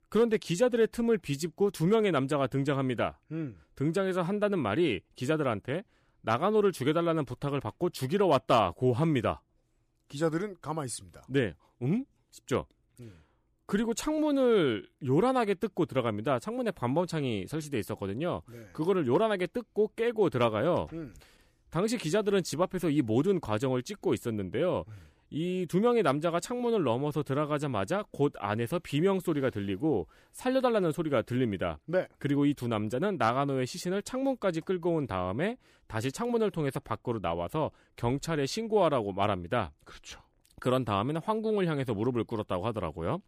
그런데 기자들의 틈을 비집고 두 명의 남자가 등장합니다. 음. 등장해서 한다는 말이 기자들한테 나가노를 죽여달라는 부탁을 받고 죽이러 왔다고 합니다. 기자들은 가만히 있습니다. 네. 음? 싶죠. 그리고 창문을 요란하게 뜯고 들어갑니다. 창문에 반범창이 설치되어 있었거든요. 네. 그거를 요란하게 뜯고 깨고 들어가요. 음. 당시 기자들은 집 앞에서 이 모든 과정을 찍고 있었는데요. 음. 이두 명의 남자가 창문을 넘어서 들어가자마자 곧 안에서 비명 소리가 들리고 살려달라는 소리가 들립니다. 네. 그리고 이두 남자는 나가노의 시신을 창문까지 끌고 온 다음에 다시 창문을 통해서 밖으로 나와서 경찰에 신고하라고 말합니다. 그렇죠. 그런 다음에는 황궁을 향해서 무릎을 꿇었다고 하더라고요.